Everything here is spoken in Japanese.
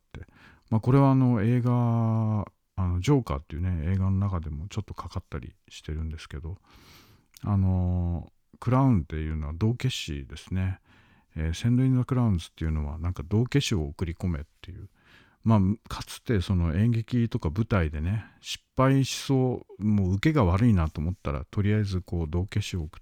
てまあこれはあの映画「ジョーカー」っていうね映画の中でもちょっとかかったりしてるんですけどあの「クラウン」っていうのは同化師ですね「センド・イン・ザ・クラウンズ」っていうのはか同化師を送り込めっていうまあかつてその演劇とか舞台でね失敗しそうもう受けが悪いなと思ったらとりあえずこう同化師を送っ